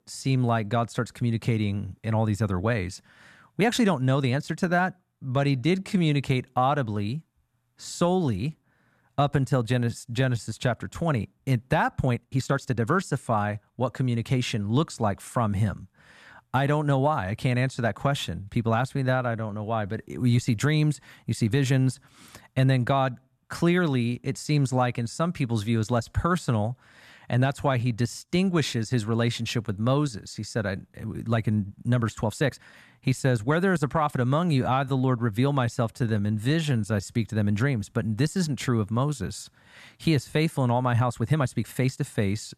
seem like God starts communicating in all these other ways? We actually don't know the answer to that, but he did communicate audibly solely up until Genesis, Genesis chapter 20. At that point, he starts to diversify what communication looks like from him. I don't know why. I can't answer that question. People ask me that. I don't know why, but it, you see dreams, you see visions, and then God clearly it seems like in some people's view is less personal and that's why he distinguishes his relationship with Moses he said like in numbers 12:6 he says where there is a prophet among you i the lord reveal myself to them in visions i speak to them in dreams but this isn't true of Moses he is faithful in all my house with him i speak face to face